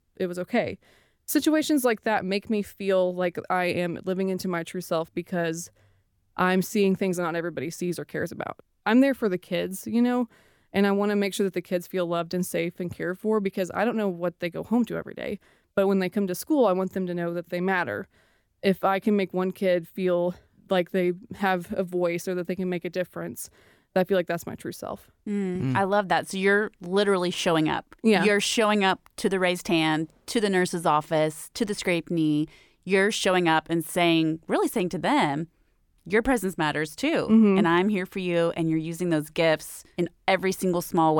it was okay. Situations like that make me feel like I am living into my true self because I'm seeing things not everybody sees or cares about. I'm there for the kids, you know? And I want to make sure that the kids feel loved and safe and cared for because I don't know what they go home to every day. But when they come to school, I want them to know that they matter. If I can make one kid feel like they have a voice or that they can make a difference. I feel like that's my true self. Mm. Mm. I love that. So you're literally showing up. Yeah. You're showing up to the raised hand, to the nurse's office, to the scraped knee. You're showing up and saying, really saying to them, your presence matters too. Mm-hmm. And I'm here for you and you're using those gifts in every single small